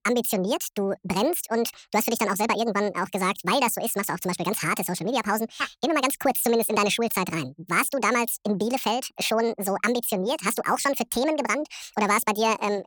ambitioniert, du brennst und... Du hast für dich dann auch selber irgendwann auch gesagt, weil das so ist, machst du auch zum Beispiel ganz harte Social Media Pausen. Ja. Gehen wir mal ganz kurz zumindest in deine Schulzeit rein. Warst du damals in Bielefeld schon so ambitioniert? Hast du auch schon für Themen gebrannt? Oder war es bei dir ähm,